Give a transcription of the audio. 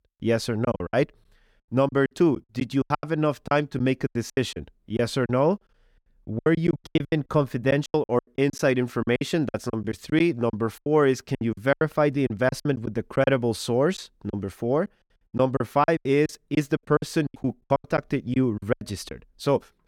Yes or no, right? Number two, did you have enough time to make a decision? Yes or no? Were you given confidential or inside information? That's number three. Number four is can you verify the investment with the credible source? Number four. Number five is is the person who contacted you registered? So